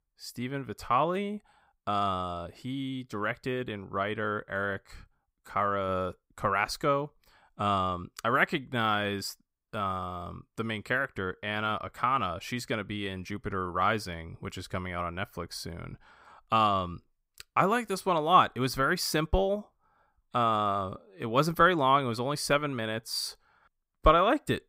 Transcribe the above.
Stephen Vitali. Uh he directed and writer Eric Kara Carrasco. Um I recognize um the main character, Anna Akana. She's gonna be in Jupiter Rising, which is coming out on Netflix soon. Um I like this one a lot. It was very simple. Uh it wasn't very long, it was only seven minutes. But I liked it.